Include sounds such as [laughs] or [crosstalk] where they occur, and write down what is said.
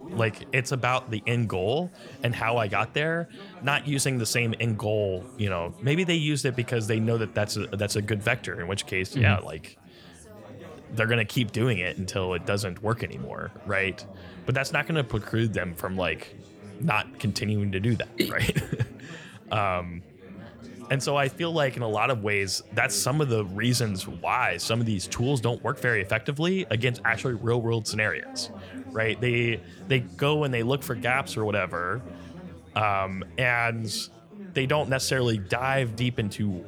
like it's about the end goal and how i got there not using the same end goal you know maybe they used it because they know that that's a, that's a good vector in which case mm-hmm. yeah like they're gonna keep doing it until it doesn't work anymore right but that's not gonna preclude them from like not continuing to do that [clears throat] right [laughs] um and so I feel like in a lot of ways, that's some of the reasons why some of these tools don't work very effectively against actually real world scenarios, right? They they go and they look for gaps or whatever, um, and they don't necessarily dive deep into